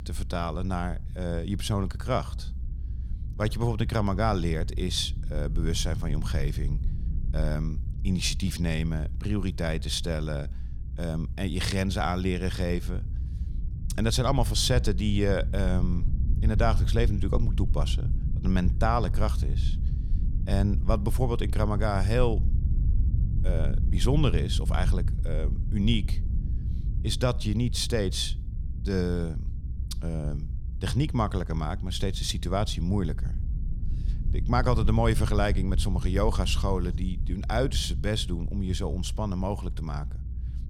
te vertalen naar uh, je persoonlijke kracht. Wat je bijvoorbeeld in Kramaga leert is uh, bewustzijn van je omgeving, um, initiatief nemen, prioriteiten stellen um, en je grenzen aan leren geven. En dat zijn allemaal facetten die je um, in het dagelijks leven natuurlijk ook moet toepassen. Dat een mentale kracht is. En wat bijvoorbeeld in Kramaga heel uh, bijzonder is, of eigenlijk uh, uniek is dat je niet steeds de uh, techniek makkelijker maakt... maar steeds de situatie moeilijker. Ik maak altijd een mooie vergelijking met sommige yogascholen... die hun uiterste best doen om je zo ontspannen mogelijk te maken.